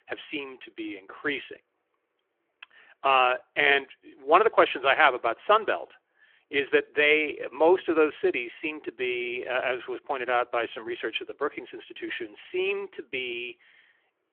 have seemed to be increasing. Uh, and one of the questions I have about Sunbelt is that they most of those cities seem to be uh, as was pointed out by some research at the brookings institution seem to be